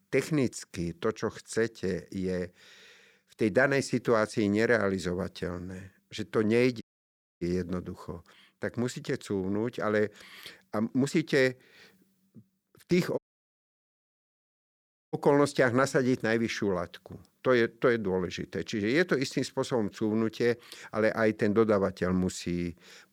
technicky to, čo chcete, je v tej danej situácii nerealizovateľné, že to nejde jednoducho, tak musíte cúvnuť, ale a musíte v tých okolnostiach nasadiť najvyššiu latku. To je, to je dôležité. Čiže je to istým spôsobom cúvnutie, ale aj ten dodávateľ musí,